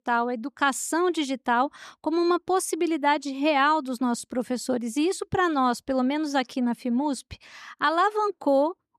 a educação digital, como uma possibilidade real dos nossos professores. E isso, para nós, pelo menos aqui na FIMUSP, alavancou.